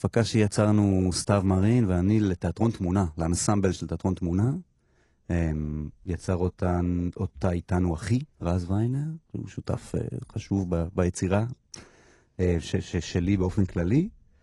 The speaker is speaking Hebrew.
שיצרנו סתיו מרין ואני לתיאטרון תמונה, לאנסמבל של תיאטרון תמונה. יצר אותן, אותה איתנו אחי, רז ויינר, שהוא שותף חשוב ב, ביצירה, ש, ש, שלי באופן כללי.